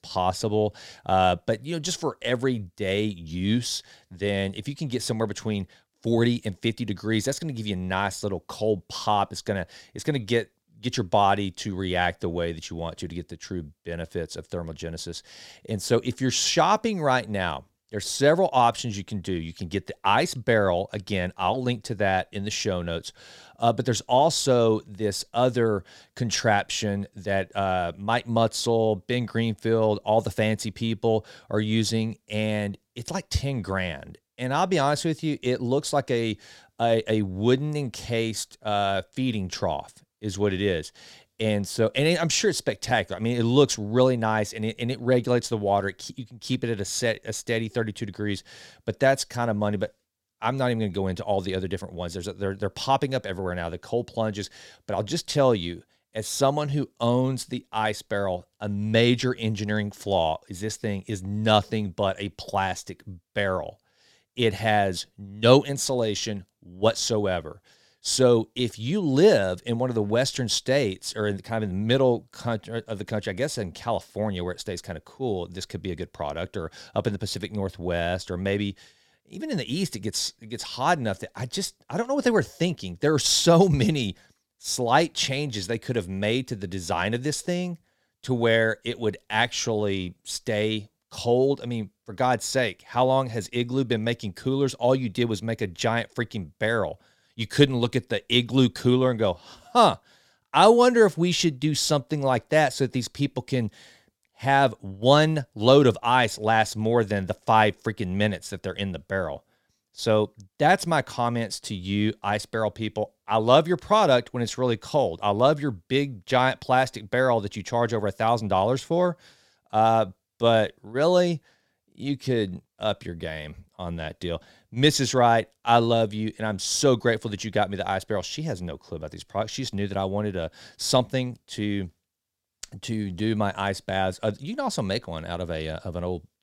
possible uh, but you know just for everyday use then if you can get somewhere between 40 and 50 degrees that's going to give you a nice little cold pop it's going to it's going to get get your body to react the way that you want to to get the true benefits of thermogenesis and so if you're shopping right now there's several options you can do you can get the ice barrel again i'll link to that in the show notes uh, but there's also this other contraption that uh, mike mutzel ben greenfield all the fancy people are using and it's like 10 grand and i'll be honest with you it looks like a, a, a wooden encased uh, feeding trough is what it is and so and i'm sure it's spectacular i mean it looks really nice and it, and it regulates the water it, you can keep it at a set a steady 32 degrees but that's kind of money but i'm not even going to go into all the other different ones there's a, they're, they're popping up everywhere now the cold plunges but i'll just tell you as someone who owns the ice barrel a major engineering flaw is this thing is nothing but a plastic barrel it has no insulation whatsoever so if you live in one of the western states or in the kind of in the middle country of the country, I guess in California where it stays kind of cool, this could be a good product or up in the Pacific Northwest, or maybe even in the East it gets, it gets hot enough that I just I don't know what they were thinking. There are so many slight changes they could have made to the design of this thing to where it would actually stay cold. I mean, for God's sake, how long has Igloo been making coolers? All you did was make a giant freaking barrel you couldn't look at the igloo cooler and go huh i wonder if we should do something like that so that these people can have one load of ice last more than the five freaking minutes that they're in the barrel so that's my comments to you ice barrel people i love your product when it's really cold i love your big giant plastic barrel that you charge over a thousand dollars for uh, but really you could up your game on that deal, Mrs. Wright. I love you, and I'm so grateful that you got me the ice barrel. She has no clue about these products. She just knew that I wanted a something to to do my ice baths. Uh, you can also make one out of a uh, of an old